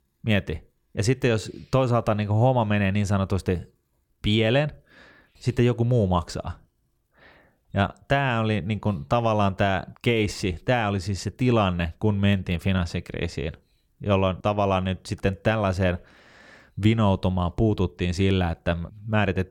mieti. Ja sitten jos toisaalta niin homma menee niin sanotusti pieleen, sitten joku muu maksaa. Ja tämä oli niin kuin, tavallaan tämä case, tämä oli siis se tilanne, kun mentiin finanssikriisiin. Jolloin tavallaan nyt sitten tällaiseen vinoutumaan puututtiin sillä, että